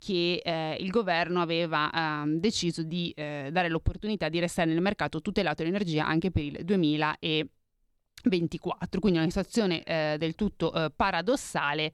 che eh, il governo aveva eh, deciso di eh, dare l'opportunità di restare nel mercato tutelato l'energia anche per il 2024 quindi una situazione eh, del tutto eh, paradossale